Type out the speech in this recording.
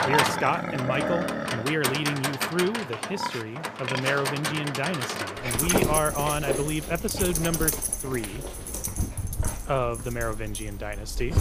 we are scott and michael and we are leading you through the history of the merovingian dynasty and we are on i believe episode number three of the merovingian dynasty